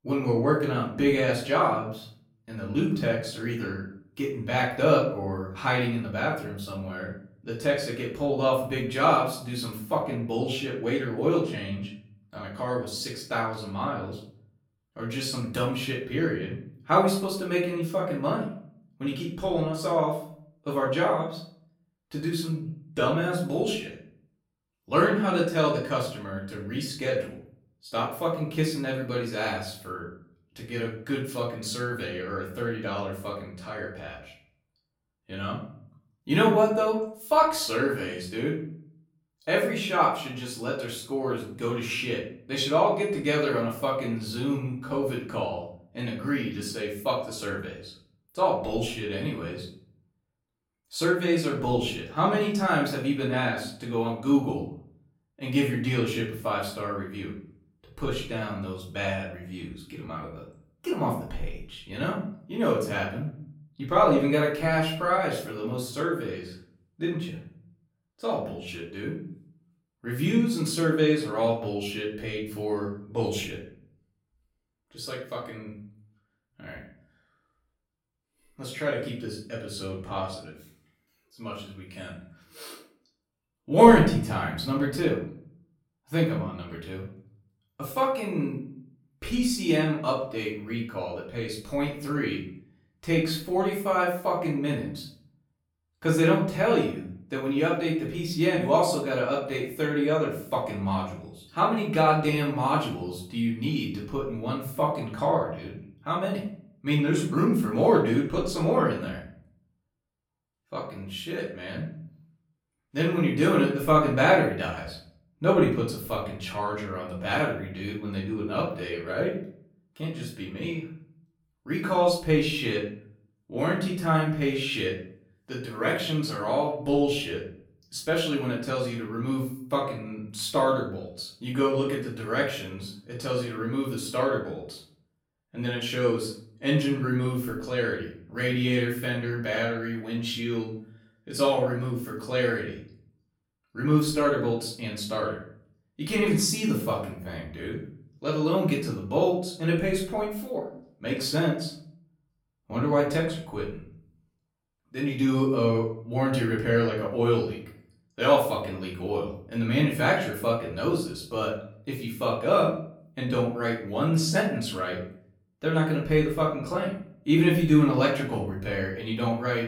when we're working on big ass jobs and the lube techs are either getting backed up or hiding in the bathroom somewhere, the techs that get pulled off of big jobs to do some fucking bullshit waiter oil change on a car with 6,000 miles or just some dumb shit period, how are we supposed to make any fucking money when you keep pulling us off of our jobs to do some dumb ass bullshit? Learn how to tell the customer to reschedule. Stop fucking kissing everybody's ass for to get a good fucking survey or a $30 fucking tire patch. You know? You know what though? Fuck surveys, dude. Every shop should just let their scores go to shit. They should all get together on a fucking Zoom COVID call and agree to say fuck the surveys. It's all bullshit, anyways. Surveys are bullshit. How many times have you been asked to go on Google and give your dealership a five star review? To push down those bad reviews, get them out of the, get them off the page. You know, you know what's happened. You probably even got a cash prize for the most surveys, didn't you? It's all bullshit, dude. Reviews and surveys are all bullshit, paid for bullshit. Just like fucking. All right. Let's try to keep this episode positive, as much as we can. Warranty times number two. I think I'm on number two. A fucking PCM update recall that pays 0.3 takes 45 fucking minutes cuz they don't tell you that when you update the PCM you also got to update 30 other fucking modules. How many goddamn modules do you need to put in one fucking car, dude? How many? I mean, there's room for more, dude. Put some more in there. Fucking shit, man. Then when you're doing it, the fucking battery dies. Nobody puts a fucking charger on the battery, dude, when they do an update, right? Can't just be me. Recalls pay shit. Warranty time pays shit. The directions are all bullshit, especially when it tells you to remove fucking starter bolts. You go look at the directions, it tells you to remove the starter bolts. And then it shows engine removed for clarity. Radiator, fender, battery, windshield. It's all removed for clarity. Remove starter bolts and starter. You can't even see the fucking thing, dude. Let alone get to the bolts and it pays 0.4. Makes sense. Wonder why techs are quitting. Then you do a warranty repair like a oil leak. They all fucking leak oil. And the manufacturer fucking knows this, but if you fuck up and don't write one sentence right, they're not gonna pay the fucking claim. Even if you do an electrical repair and you don't